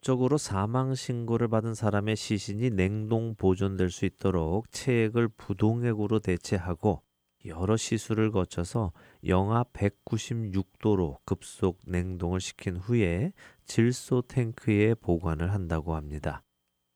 사망신고를 받은 사람의 시신이 냉동 보존될 수 있도록 체액을 부동액으로 대체하고 여러 시술을 거쳐서 영하 196도로 급속 냉동을 시킨 후에 질소 탱크에 보관을 한다고 합니다.